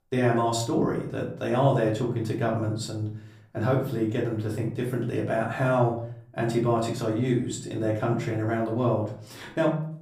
the AMR story that they are there talking to governments and, and hopefully get them to think differently about how antibiotics are used in their country and around the world. Now,